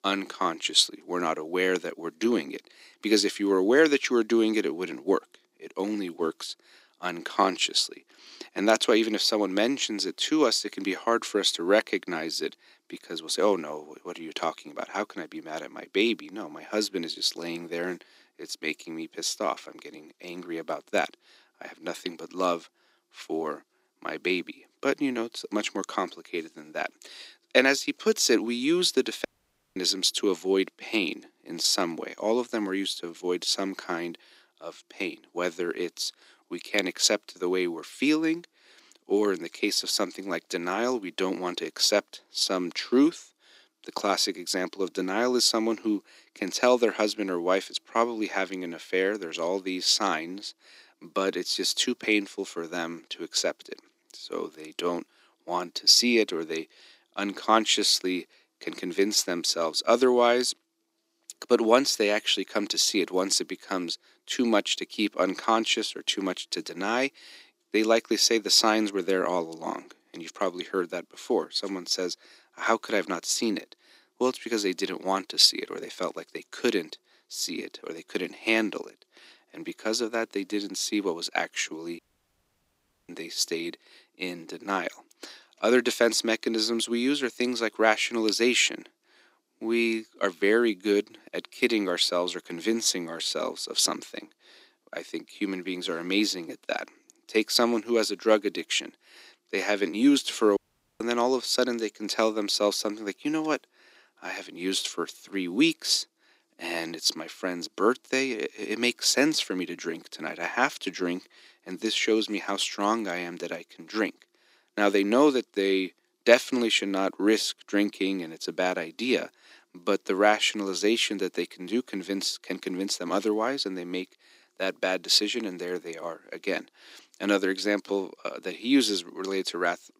unconsciously. We're not aware that we're doing it. Because if you were aware that you were doing it, it wouldn't work. It only works unconsciously. And that's why even if someone mentions it to us, it can be hard for us to recognize it because we'll say, oh, no, what are you talking about? How can I be mad at my baby? No, my husband is just laying there and it's making me pissed off. I'm getting angry about that. I have nothing but love for my baby. But you know, it's much more complicated than that. And as he puts it, we use the defense mechanisms to avoid pain in some way. All of them are used to avoid some kind of pain, whether it's we can't accept the way we're feeling, or in the case of something like denial, we don't want to accept some truth. The classic example of denial is someone who can tell their husband or wife is probably having an affair. There's all these signs, but it's just too painful for them to accept it. So they don't want to see it or they unconsciously can convince themselves otherwise. But once they actually come to see it, once it becomes too much to keep unconscious or too much to deny, they likely say the signs were there all along. And you've probably heard that before. Someone says, how could I have not seen it? Well, it's because they didn't want to see it, or they felt like they couldn't see it, or they couldn't handle it. And because of that, they didn't see what was actually and they stayed in denial. Other defense mechanisms we use are things like rationalization. We are very good at kidding ourselves or convincing ourselves of something. I think human beings are amazing at that. Take someone who has a drug addiction. They haven't used for a and then all of a sudden they can tell themselves something like, you know what? I haven't used for three weeks, and it's my friend's birthday. It makes sense for me to drink tonight. I have to drink, and this shows me how strong I am that I can drink. Now they know that they definitely should not risk drinking and it's a bad idea, but the rationalization that they can do convince can convince them otherwise, and they make that bad decision, and there they are again. Another example uh, that he uses related to